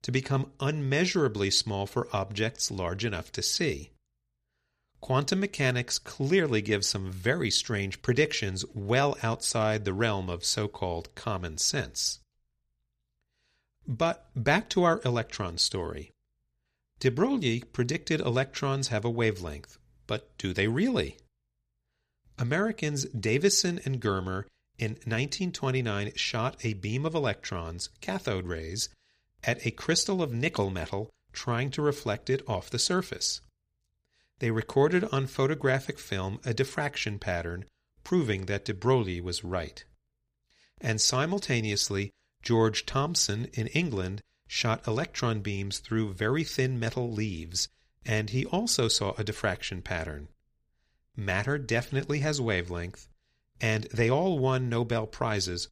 to become unmeasurably small for objects large enough to see. Quantum mechanics clearly gives some very strange predictions well outside the realm of so called common sense. But back to our electron story. De Broglie predicted electrons have a wavelength, but do they really? Americans Davison and Germer in 1929 shot a beam of electrons, cathode rays, at a crystal of nickel metal trying to reflect it off the surface they recorded on photographic film a diffraction pattern, proving that de broglie was right. and simultaneously george thompson in england shot electron beams through very thin metal leaves and he also saw a diffraction pattern. matter definitely has wavelength and they all won nobel prizes